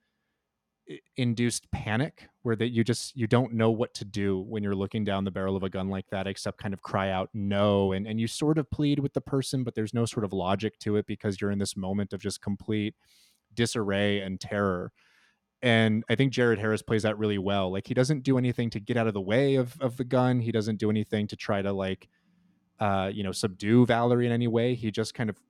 induced panic where that you just you don't know what to do when you're looking down the barrel of a gun like that except kind of cry out no." and and you sort of plead with the person, but there's no sort of logic to it because you're in this moment of just complete disarray and terror. And I think Jared Harris plays that really well. Like he doesn't do anything to get out of the way of of the gun. He doesn't do anything to try to like, uh, you know, subdue Valerie in any way. He just kind of